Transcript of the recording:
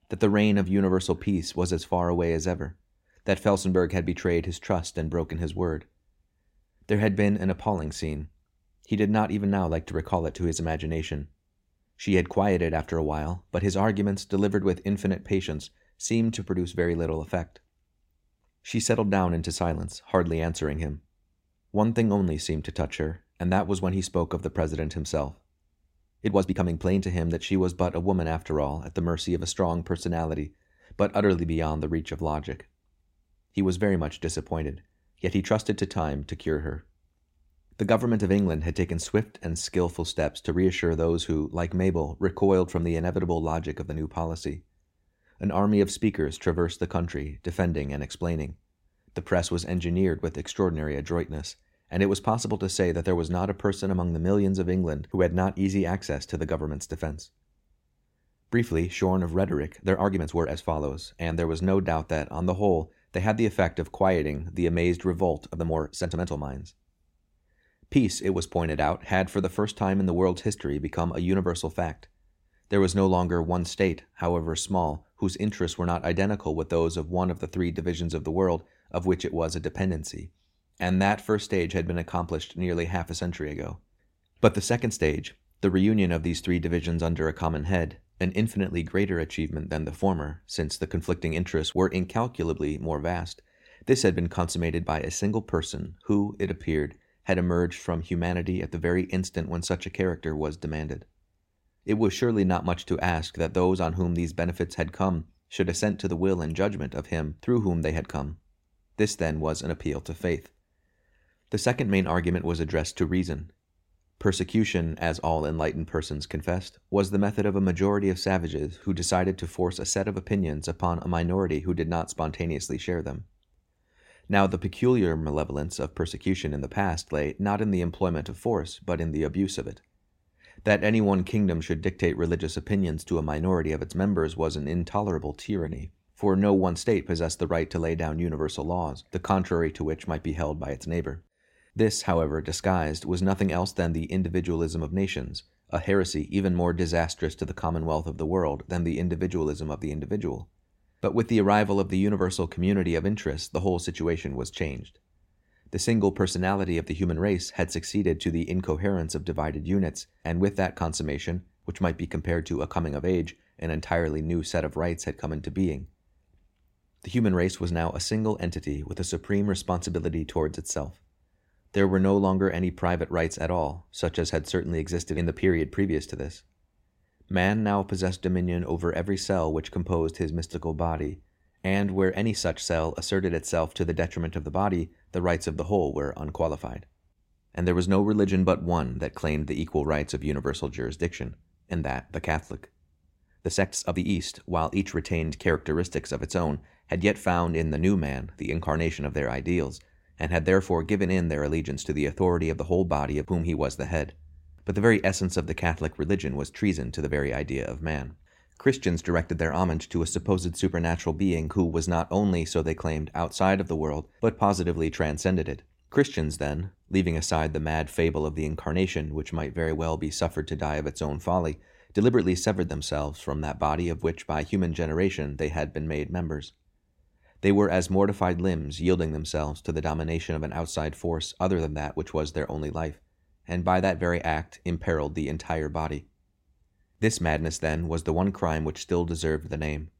that the reign of universal peace was as far away as ever that Felsenburgh had betrayed his trust and broken his word. There had been an appalling scene. He did not even now like to recall it to his imagination. She had quieted after a while, but his arguments, delivered with infinite patience, seemed to produce very little effect. She settled down into silence, hardly answering him. One thing only seemed to touch her, and that was when he spoke of the President himself. It was becoming plain to him that she was but a woman after all, at the mercy of a strong personality, but utterly beyond the reach of logic. He was very much disappointed, yet he trusted to time to cure her. The government of England had taken swift and skillful steps to reassure those who, like Mabel, recoiled from the inevitable logic of the new policy. An army of speakers traversed the country, defending and explaining. The press was engineered with extraordinary adroitness, and it was possible to say that there was not a person among the millions of England who had not easy access to the government's defense. Briefly, shorn of rhetoric, their arguments were as follows, and there was no doubt that, on the whole, they had the effect of quieting the amazed revolt of the more sentimental minds. Peace, it was pointed out, had for the first time in the world's history become a universal fact. There was no longer one state, however small, whose interests were not identical with those of one of the three divisions of the world of which it was a dependency, and that first stage had been accomplished nearly half a century ago. But the second stage, the reunion of these three divisions under a common head, an infinitely greater achievement than the former, since the conflicting interests were incalculably more vast, this had been consummated by a single person who, it appeared, had emerged from humanity at the very instant when such a character was demanded. It was surely not much to ask that those on whom these benefits had come should assent to the will and judgment of him through whom they had come. This, then, was an appeal to faith. The second main argument was addressed to reason. Persecution, as all enlightened persons confessed, was the method of a majority of savages who decided to force a set of opinions upon a minority who did not spontaneously share them. Now the peculiar malevolence of persecution in the past lay, not in the employment of force, but in the abuse of it. That any one kingdom should dictate religious opinions to a minority of its members was an intolerable tyranny, for no one state possessed the right to lay down universal laws, the contrary to which might be held by its neighbor this however disguised was nothing else than the individualism of nations a heresy even more disastrous to the commonwealth of the world than the individualism of the individual but with the arrival of the universal community of interests the whole situation was changed the single personality of the human race had succeeded to the incoherence of divided units and with that consummation which might be compared to a coming of age an entirely new set of rights had come into being the human race was now a single entity with a supreme responsibility towards itself there were no longer any private rights at all, such as had certainly existed in the period previous to this. Man now possessed dominion over every cell which composed his mystical body, and where any such cell asserted itself to the detriment of the body, the rights of the whole were unqualified. And there was no religion but one that claimed the equal rights of universal jurisdiction, and that the Catholic. The sects of the East, while each retained characteristics of its own, had yet found in the new man the incarnation of their ideals. And had therefore given in their allegiance to the authority of the whole body of whom he was the head. But the very essence of the Catholic religion was treason to the very idea of man. Christians directed their homage to a supposed supernatural being who was not only, so they claimed, outside of the world, but positively transcended it. Christians, then, leaving aside the mad fable of the Incarnation, which might very well be suffered to die of its own folly, deliberately severed themselves from that body of which by human generation they had been made members. They were as mortified limbs, yielding themselves to the domination of an outside force other than that which was their only life, and by that very act imperiled the entire body. This madness, then, was the one crime which still deserved the name.